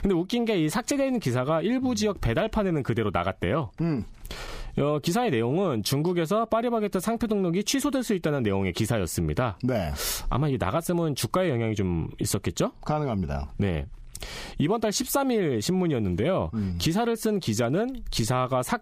근데 웃긴 게이 삭제되는 기사가 일부 지역 배달판에는 그대로 나갔대요. 음. 기사의 내용은 중국에서 파리바게트 상표 등록이 취소될 수 있다는 내용의 기사였습니다. 네. 아마 이게 나갔으면 주가에 영향이 좀 있었겠죠? 가능합니다. 네. 이번 달 13일 신문이었는데요. 기사를 쓴 기자는 기사가